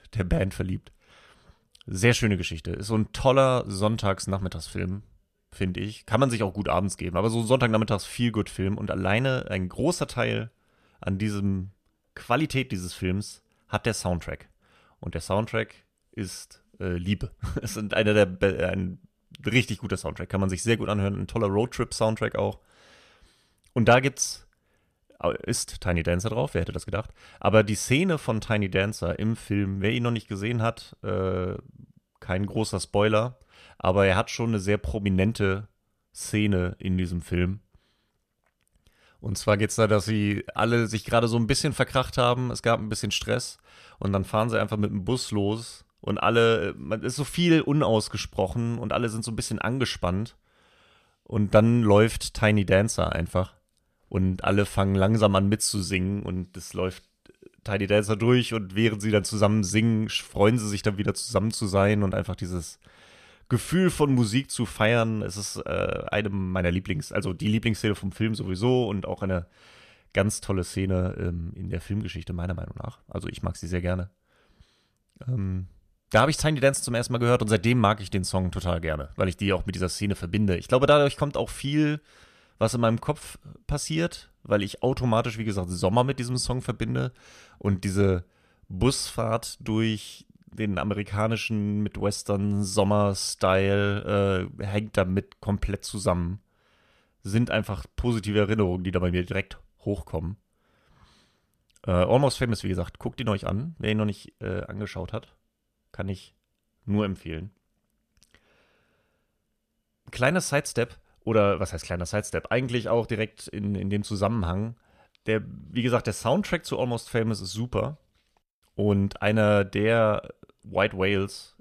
der Band verliebt. Sehr schöne Geschichte. Ist so ein toller Sonntagsnachmittagsfilm. Finde ich, kann man sich auch gut abends geben. Aber so sonntagnachmittags viel gut Film und alleine ein großer Teil an diesem Qualität dieses Films hat der Soundtrack. Und der Soundtrack ist äh, Liebe. das ist einer der be- ein richtig guter Soundtrack. Kann man sich sehr gut anhören. Ein toller Roadtrip-Soundtrack auch. Und da gibt's. ist Tiny Dancer drauf, wer hätte das gedacht? Aber die Szene von Tiny Dancer im Film, wer ihn noch nicht gesehen hat, äh, kein großer Spoiler, aber er hat schon eine sehr prominente Szene in diesem Film. Und zwar geht es da, dass sie alle sich gerade so ein bisschen verkracht haben. Es gab ein bisschen Stress. Und dann fahren sie einfach mit dem Bus los. Und alle, es ist so viel unausgesprochen und alle sind so ein bisschen angespannt. Und dann läuft Tiny Dancer einfach. Und alle fangen langsam an mitzusingen. Und es läuft. Tiny Dancer durch und während sie dann zusammen singen, freuen sie sich dann wieder zusammen zu sein und einfach dieses Gefühl von Musik zu feiern. Es ist äh, eine meiner Lieblings, also die Lieblingsszene vom Film sowieso und auch eine ganz tolle Szene ähm, in der Filmgeschichte meiner Meinung nach. Also ich mag sie sehr gerne. Ähm, da habe ich Tiny Dancer zum ersten Mal gehört und seitdem mag ich den Song total gerne, weil ich die auch mit dieser Szene verbinde. Ich glaube, dadurch kommt auch viel, was in meinem Kopf passiert. Weil ich automatisch, wie gesagt, Sommer mit diesem Song verbinde. Und diese Busfahrt durch den amerikanischen Midwestern-Sommer-Style äh, hängt damit komplett zusammen. Sind einfach positive Erinnerungen, die da bei mir direkt hochkommen. Äh, Almost Famous, wie gesagt, guckt ihn euch an. Wer ihn noch nicht äh, angeschaut hat, kann ich nur empfehlen. Kleines Sidestep. Oder was heißt kleiner Sidestep? Eigentlich auch direkt in, in dem Zusammenhang. Der, wie gesagt, der Soundtrack zu Almost Famous ist super. Und einer der White Whales